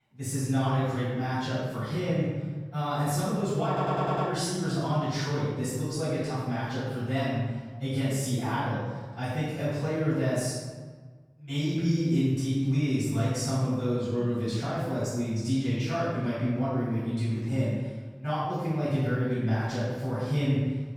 this is not a great matchup for him. Uh, and some of those wide receivers on Detroit, this looks like a tough matchup for them. Against Seattle, I think a player that's maybe in deep leagues like some of those Rotovis Triflex leagues, DJ Chark, you might be wondering what you do with him. Not looking like a very good matchup for him